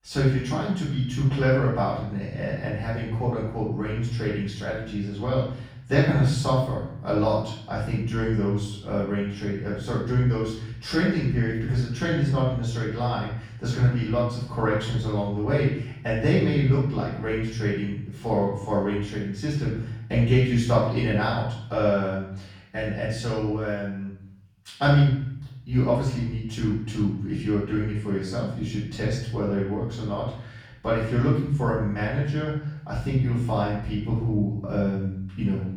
so if you're trying to be too clever about it and, and having quote-unquote range trading strategies as well, they're going to suffer a lot, I think, during those uh, range trade, uh, sorry, during those trending periods, because the trend is not in a straight line. There's going to be lots of corrections along the way, and they may look like range trading for, for a range trading system and get you stopped in and out, um, and and so um, I mean. You obviously need to, to, if you're doing it for yourself, you should test whether it works or not. But if you're looking for a manager, I think you'll find people who, um, you know,